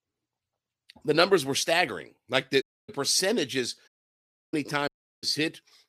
the numbers were staggering. Like the, the percentages many times was hit